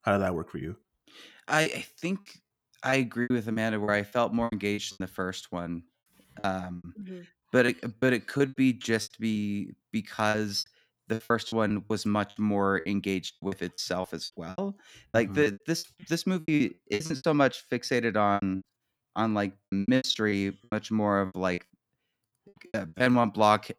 how did that work for you? I, I think I agree with Amanda, where I felt more engaged in the first one, um, mm-hmm. but it, but it could be just be because the first one was much more engaged with itself as well. Like mm-hmm. the this this movie isn't so much fixated on on like the mystery, much more of like. Uh, Benoit block